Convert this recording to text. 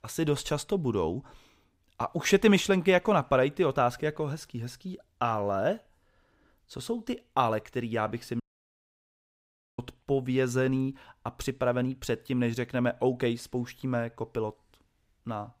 asi dost často budou. A už je ty myšlenky jako napadají, ty otázky jako hezký, hezký, ale co jsou ty ale, který já bych si zodpovězený a připravený před tím, než řekneme, OK, spouštíme Copilot na